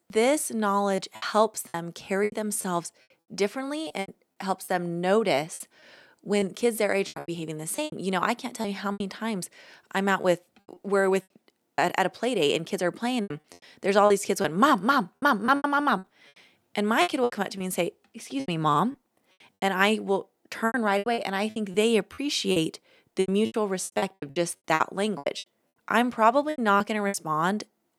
This knowledge helps them carry themselves differently and helps them notice. When kids their age aren't behaving the same, you know, I can't tell you how many times I'm out with, we're with, at, at a play and kids are playing and there's all these kids going, Mom, Mom, Mom, Mom, Mom, Mom, Mom. And my kid will come up to me and say, Excuse me, Mom. And I will turn right away. And I think they appreciate the mutual respect of just that language. I'm probably not going to respond